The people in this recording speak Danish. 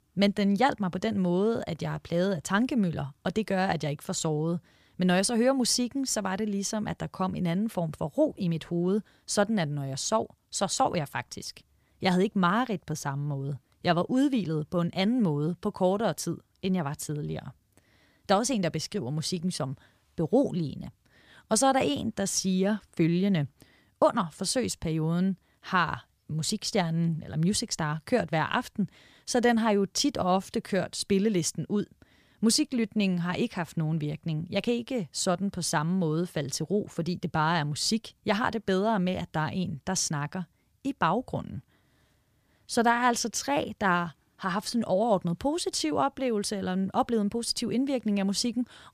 men den hjalp mig på den måde, at jeg er plaget af tankemøller, og det gør, at jeg ikke får sovet. Men når jeg så hører musikken, så var det ligesom, at der kom en anden form for ro i mit hoved, sådan at når jeg sov, så sov jeg faktisk. Jeg havde ikke mareridt på samme måde. Jeg var udvilet på en anden måde på kortere tid, end jeg var tidligere. Der er også en, der beskriver musikken som beroligende. Og så er der en, der siger følgende. Under forsøgsperioden har musikstjernen eller musicstar kørt hver aften, så den har jo tit og ofte kørt spillelisten ud, Musiklytningen har ikke haft nogen virkning. Jeg kan ikke sådan på samme måde falde til ro, fordi det bare er musik. Jeg har det bedre med at der er en der snakker i baggrunden. Så der er altså tre der har haft en overordnet positiv oplevelse eller en, oplevet en positiv indvirkning af musikken,